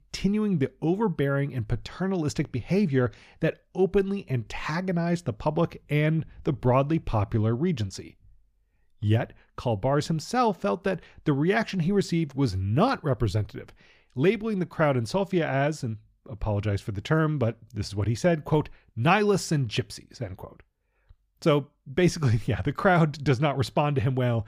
the overbearing and paternalistic behavior that openly antagonized the public and the broadly popular regency yet kalbars himself felt that the reaction he received was not representative labeling the crowd in sofia as and apologize for the term but this is what he said quote nihilists and gypsies end quote so basically yeah the crowd does not respond to him well